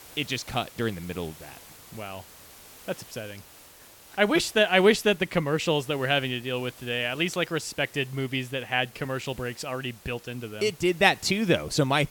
it just cut during the middle of that well, wow. that's upsetting. I wish that I wish that the commercials that we're having to deal with today at least like respected movies that had commercial breaks already built into them it did that too though so my